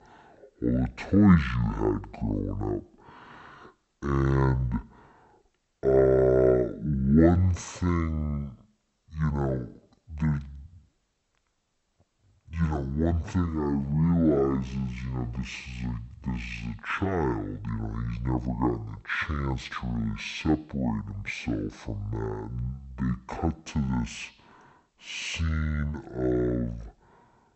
all the toys you had growing up and uh one thing you know there You know, one thing I realize is, you know, this is a this is a child. You know, he's never gotten a chance to really separate himself from that. And they cut to this scene of